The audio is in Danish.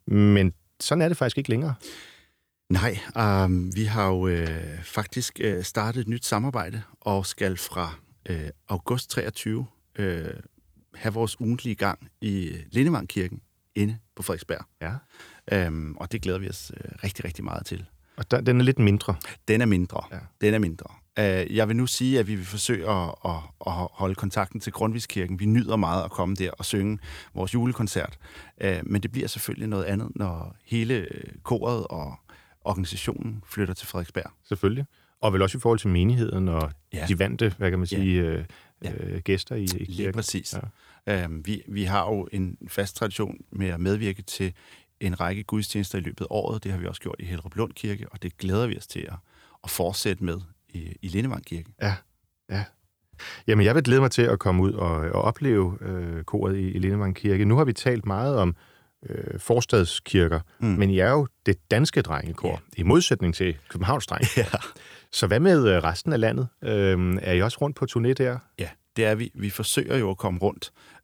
men sådan er det faktisk ikke længere. Nej, um, vi har jo øh, faktisk øh, startet et nyt samarbejde, og skal fra øh, august 23... Øh, have vores ugentlige gang i Lindevangkirken Kirken inde på Frederiksberg. Ja, øhm, og det glæder vi os øh, rigtig rigtig meget til. Og der, den er lidt mindre. Den er mindre. Ja. Den er mindre. Øh, jeg vil nu sige, at vi vil forsøge at, at, at holde kontakten til Grundtvig Kirken. Vi nyder meget at komme der og synge vores julekoncert. Øh, men det bliver selvfølgelig noget andet, når hele koret og organisationen flytter til Frederiksberg. Selvfølgelig. Og vel også i forhold til menigheden, og ja. de vandte, hvad kan man ja. sige? Øh, Ja. lige præcis. Ja. Øhm, vi, vi har jo en fast tradition med at medvirke til en række gudstjenester i løbet af året. Det har vi også gjort i Hellerup Lund Kirke, og det glæder vi os til at fortsætte med i, i Lindevang Kirke. Ja, ja. Jamen, jeg vil glæde mig til at komme ud og, og opleve øh, koret i, i Lindevang Kirke. Nu har vi talt meget om øh, forstadskirker, mm. men I er jo det danske drengekor ja. i modsætning til Københavns Ja. Så hvad med resten af landet? Er I også rundt på turné der? Ja, det er vi. Vi forsøger jo at komme rundt.